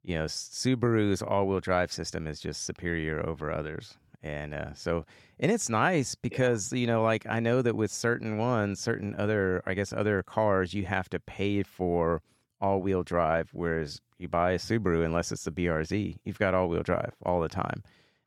you know subaru's all-wheel drive system is just superior over others and uh, so, and it's nice because you know, like I know that with certain ones, certain other, I guess, other cars, you have to pay for all-wheel drive. Whereas you buy a Subaru, unless it's the BRZ, you've got all-wheel drive all the time.